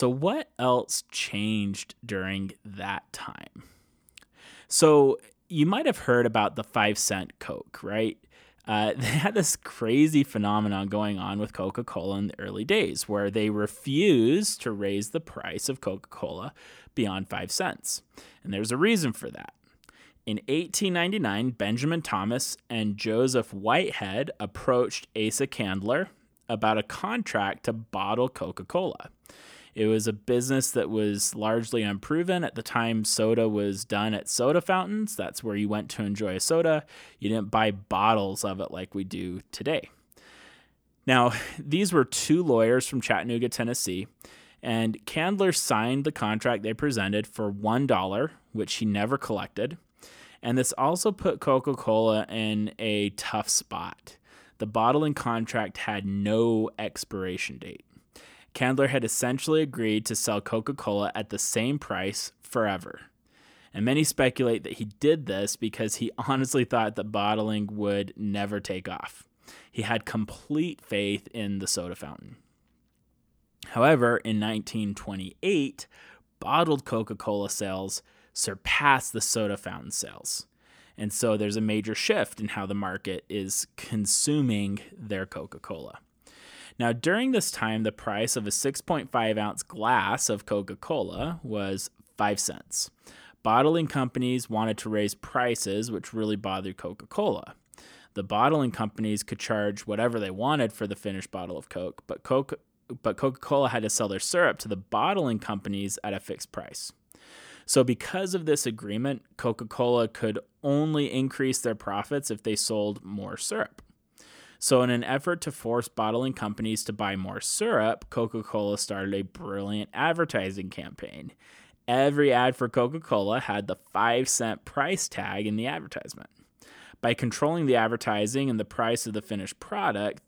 what else changed during that time? So, you might have heard about the five cent Coke, right? Uh, they had this crazy phenomenon going on with Coca Cola in the early days where they refused to raise the price of Coca Cola beyond five cents. And there's a reason for that. In 1899, Benjamin Thomas and Joseph Whitehead approached Asa Candler about a contract to bottle Coca Cola. It was a business that was largely unproven. At the time, soda was done at soda fountains. That's where you went to enjoy a soda. You didn't buy bottles of it like we do today. Now, these were two lawyers from Chattanooga, Tennessee, and Candler signed the contract they presented for $1, which he never collected. And this also put Coca Cola in a tough spot. The bottling contract had no expiration date. Candler had essentially agreed to sell Coca Cola at the same price forever. And many speculate that he did this because he honestly thought that bottling would never take off. He had complete faith in the soda fountain. However, in 1928, bottled Coca Cola sales surpassed the soda fountain sales. And so there's a major shift in how the market is consuming their Coca Cola. Now, during this time, the price of a 6.5 ounce glass of Coca Cola was five cents. Bottling companies wanted to raise prices, which really bothered Coca Cola. The bottling companies could charge whatever they wanted for the finished bottle of Coke, but Coca but Cola had to sell their syrup to the bottling companies at a fixed price. So, because of this agreement, Coca Cola could only increase their profits if they sold more syrup. So, in an effort to force bottling companies to buy more syrup, Coca Cola started a brilliant advertising campaign. Every ad for Coca Cola had the five cent price tag in the advertisement. By controlling the advertising and the price of the finished product